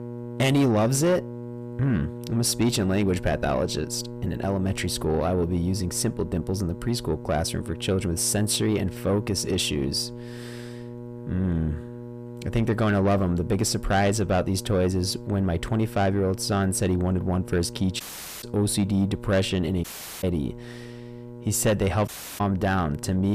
And he loves it? Hmm. I'm a speech and language pathologist. In an elementary school, I will be using simple dimples in the preschool classroom for children with sensory and focus issues. Hmm. I think they're going to love them. The biggest surprise about these toys is when my 25 year old son said he wanted one for his keychain. has OCD, depression, and anxiety. He said they helped calm down. To me,